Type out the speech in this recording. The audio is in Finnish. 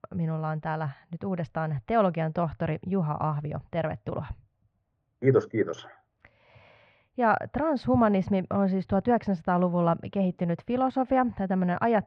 minulla on täällä nyt uudestaan teologian tohtori Juha Ahvio. Tervetuloa. Kiitos, kiitos. Ja transhumanismi on siis 1900-luvulla kehittynyt filosofia tai tämmöinen